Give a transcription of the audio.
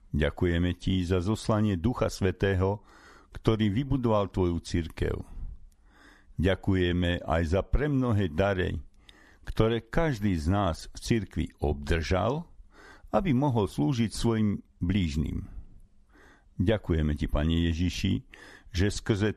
Ďakujeme Ti za zoslanie Ducha Svetého, ktorý vybudoval Tvoju církev. Ďakujeme aj za premnohé dare, ktoré každý z nás v církvi obdržal, aby mohol slúžiť svojim blížnym. Ďakujeme Ti, Pane Ježiši, že skrze